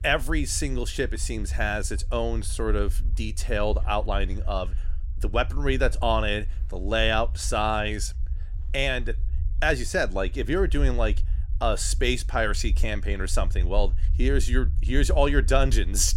every single ship it seems has its own sort of detailed outlining of the weaponry that's on it the layout size and as you said like if you're doing like a space piracy campaign or something well here's your here's all your dungeons